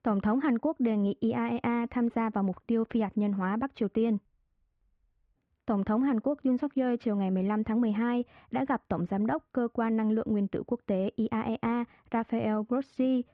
Tổng thống Hàn Quốc đề nghị IAEA tham gia vào mục tiêu phi hạt nhân hóa Bắc Triều Tiên. Tổng thống Hàn Quốc Yoon Suk Yeol chiều ngày 15 tháng 12 đã gặp tổng giám đốc cơ quan năng lượng nguyên tử quốc tế IAEA, Rafael Grossi